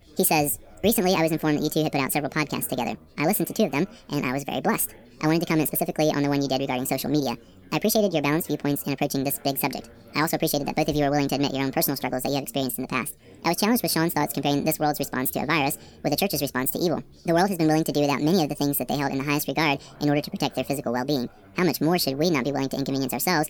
He says, recently I was informed that you two had put out several podcasts together. I listened to two of them and I was very blessed. I wanted to comment specifically on the one you did regarding social media. I appreciated your balanced viewpoints in approaching this big subject. I also appreciated that both of you are willing to admit your own personal struggles that you have experienced in the past. I was challenged with Sean's thoughts comparing this world's response to a virus with the church's response to evil. The world has been willing to do without many of the things that they held in the highest regard in order to protect their physical well-being. How much more should we not be willing to inconvenience ourselves